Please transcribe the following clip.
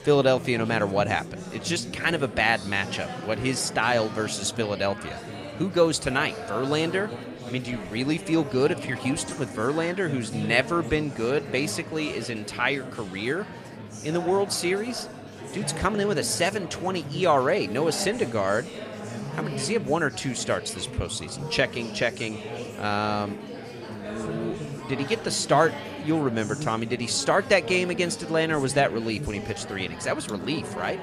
Philadelphia, no matter what happened. It's just kind of a bad matchup, what his style versus Philadelphia. Who goes tonight? Verlander. I mean, do you really feel good if you're Houston with Verlander, who's never been good basically his entire career in the World Series? Dude's coming in with a 7.20 ERA. Noah Syndergaard. How many does he have? One or two starts this postseason? Checking, checking. Um, w- did he get the start? You'll remember, Tommy. Did he start that game against Atlanta, or was that relief when he pitched three innings? That was relief,